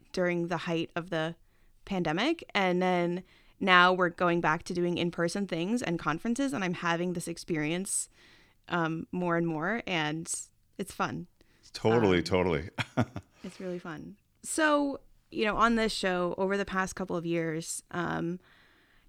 during the height of the pandemic, and then. Now we're going back to doing in person things and conferences, and I'm having this experience um, more and more, and it's fun. Totally, Um, totally. It's really fun. So, you know, on this show over the past couple of years, um,